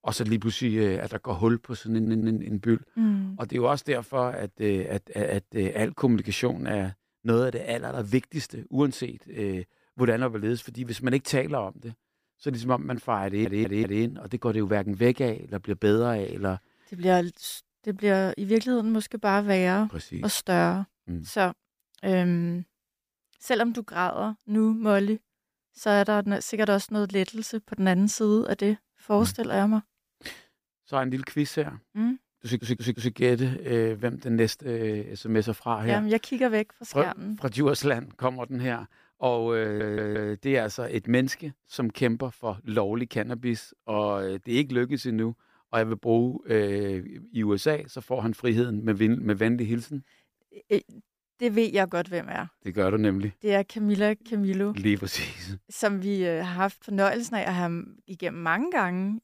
og så lige pludselig, at der går hul på sådan en, en byld. Mm. Og det er jo også derfor, at, at, at, at, at al kommunikation er noget af det aller, aller vigtigste, uanset øh, hvordan og hvilket. Fordi hvis man ikke taler om det, så er det som om, man fejrer det ind, og det går det jo hverken væk af eller bliver bedre af. Eller det, bliver, det bliver i virkeligheden måske bare værre Præcis. og større. Mm. Så øhm, selvom du græder nu, Molly, så er der sikkert også noget lettelse på den anden side af det, forestiller mm. jeg mig. Så har en lille quiz her. Mm. Du skal gætte, øh, hvem den næste øh, sms'er fra er her. Jamen, jeg kigger væk fra skærmen. Fra, fra Djursland kommer den her, og øh, det er altså et menneske, som kæmper for lovlig cannabis, og øh, det er ikke lykkedes endnu, og jeg vil bruge øh, i USA, så får han friheden med vin, med i hilsen. Æ- det ved jeg godt, hvem er. Det gør du nemlig. Det er Camilla Camillo. Lige præcis. Som vi ø, har haft fornøjelsen af at have igennem mange gange